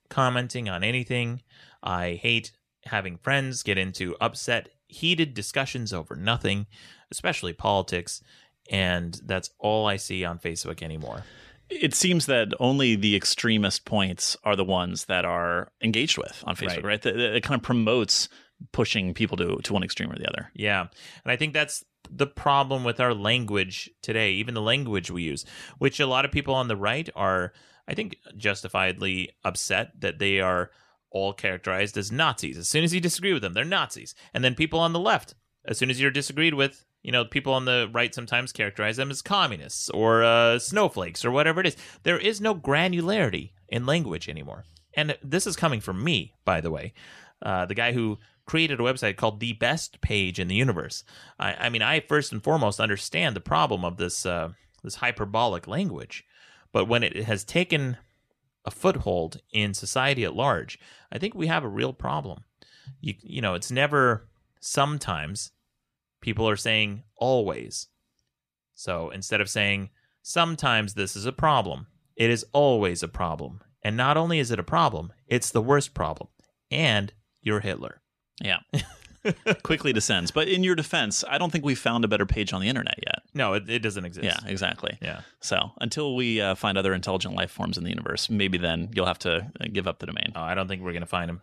commenting on anything. I hate having friends get into upset, heated discussions over nothing, especially politics. And that's all I see on Facebook anymore. It seems that only the extremist points are the ones that are engaged with on Facebook, right? It right? kind of promotes pushing people to to one extreme or the other yeah and i think that's the problem with our language today even the language we use which a lot of people on the right are i think justifiedly upset that they are all characterized as nazis as soon as you disagree with them they're nazis and then people on the left as soon as you're disagreed with you know people on the right sometimes characterize them as communists or uh snowflakes or whatever it is there is no granularity in language anymore and this is coming from me, by the way, uh, the guy who created a website called the best page in the universe. I, I mean, I first and foremost understand the problem of this uh, this hyperbolic language. But when it has taken a foothold in society at large, I think we have a real problem. You, you know, it's never. Sometimes people are saying always. So instead of saying sometimes this is a problem, it is always a problem and not only is it a problem it's the worst problem and you're hitler yeah quickly descends but in your defense i don't think we've found a better page on the internet yet no it, it doesn't exist yeah exactly yeah so until we uh, find other intelligent life forms in the universe maybe then you'll have to uh, give up the domain oh, i don't think we're going to find them